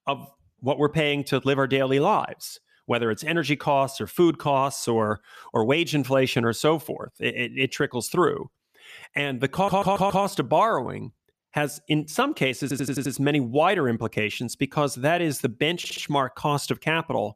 of what we're paying to live our daily lives. Whether it's energy costs or food costs or or wage inflation or so forth, it, it, it trickles through. And the cost of borrowing has, in some cases, many wider implications because that is the benchmark cost of capital